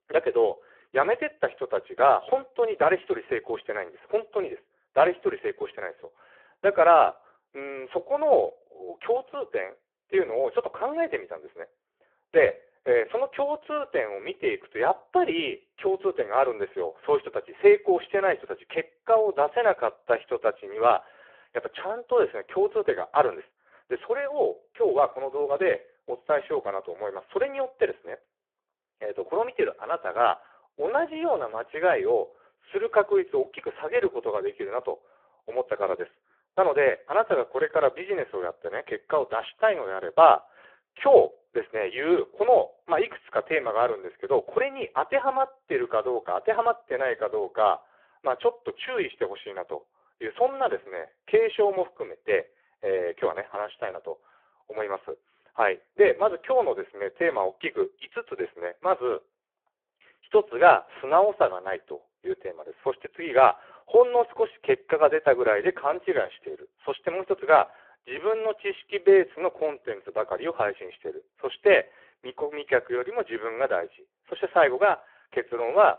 だけど、やめてった人たちが本当に誰一人成功してないんです。本当にです。誰一人成功してないんですよ。だからうん、そこの共通点っていうのをちょっと考えてみたんですね。で、えー、その共通点を見ていくとやっぱり共通点があるんですよ。そういう人たち、成功してない人たち、結果を出せなかった人たちには、やっぱちゃんとですね、共通点があるんです。で、それを今日はこの動画でお伝えしようかなと思います。それによってですね、ええー、と、これを見てるあなたが、同じような間違いをする確率を大きく下げることができるなと思ったからです。なので、あなたがこれからビジネスをやってね、結果を出したいのであれば、今日ですね、いう、この、まあ、いくつかテーマがあるんですけど、これに当てはまってるかどうか、当てはまってないかどうか、まあ、ちょっと注意してほしいなという、そんなですね、継承も含めて、ええー、今日はね、話したいなと思います。はい。で、まず今日のですね、テーマ大きく5つですね。まず、一つが、素直さがないというテーマです。そして次が、ほんの少し結果が出たぐらいで勘違いしている。そしてもう一つが、自分の知識ベースのコンテンツばかりを配信している。そして、見込み客よりも自分が大事。そして最後が、結論は